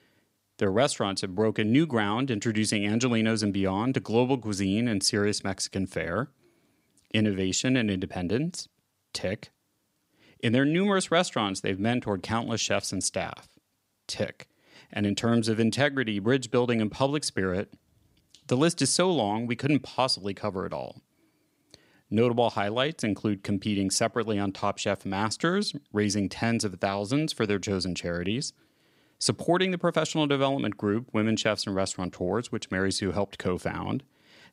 Their restaurants have broken new ground introducing Angelinos and beyond to global cuisine and serious Mexican fare. Innovation and independence, tick. In their numerous restaurants, they've mentored countless chefs and staff, tick. And in terms of integrity, bridge building and public spirit, the list is so long we couldn't possibly cover it all. Notable highlights include competing separately on Top Chef Masters, raising tens of thousands for their chosen charities. Supporting the professional development group, Women Chefs and Restauranteurs, which Mary Sue helped co found,